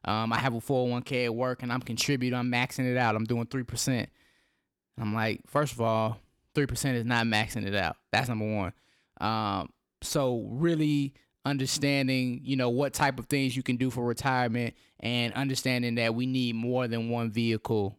Um, i have a 401k at work and i'm contributing i'm maxing it out i'm doing 3% i'm like first of all 3% is not maxing it out that's number one um, so really understanding you know what type of things you can do for retirement and understanding that we need more than one vehicle